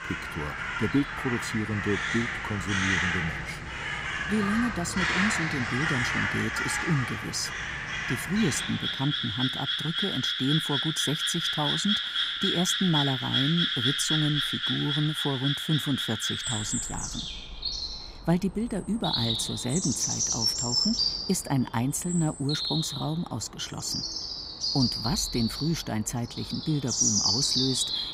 Pictor, der bildproduzierende, bildkonsumierende Mensch. Wie lange das mit uns und den Bildern schon geht, ist ungewiss. Die frühesten bekannten Handabdrücke entstehen vor gut 60.000, die ersten Malereien, Ritzungen, Figuren vor rund 45.000 Jahren. Weil die Bilder überall zur selben Zeit auftauchen, ist ein einzelner Ursprungsraum ausgeschlossen. Und was den frühsteinzeitlichen Bilderboom auslöst,